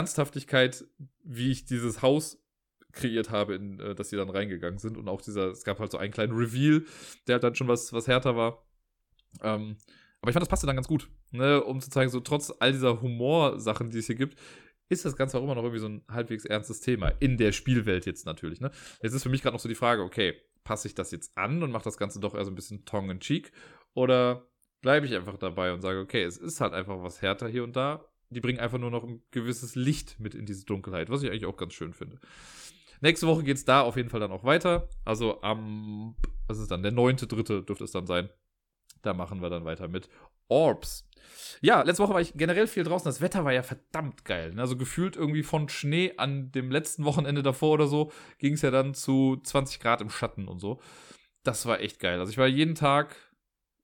wie ich dieses Haus kreiert habe, in das sie dann reingegangen sind. Und auch dieser, es gab halt so einen kleinen Reveal, der halt dann schon was was härter war. Ähm, aber ich fand, das passte dann ganz gut, ne? Um zu zeigen, so trotz all dieser Humor-Sachen, die es hier gibt, ist das Ganze auch immer noch irgendwie so ein halbwegs ernstes Thema. In der Spielwelt jetzt natürlich, ne? Jetzt ist für mich gerade noch so die Frage, okay, passe ich das jetzt an und mache das Ganze doch eher so ein bisschen Tong-in-Cheek? Oder. Bleibe ich einfach dabei und sage, okay, es ist halt einfach was härter hier und da. Die bringen einfach nur noch ein gewisses Licht mit in diese Dunkelheit, was ich eigentlich auch ganz schön finde. Nächste Woche geht es da auf jeden Fall dann auch weiter. Also am. Um, was ist dann? Der 9.3. dürfte es dann sein. Da machen wir dann weiter mit Orbs. Ja, letzte Woche war ich generell viel draußen. Das Wetter war ja verdammt geil. Ne? Also gefühlt irgendwie von Schnee an dem letzten Wochenende davor oder so. Ging es ja dann zu 20 Grad im Schatten und so. Das war echt geil. Also ich war jeden Tag.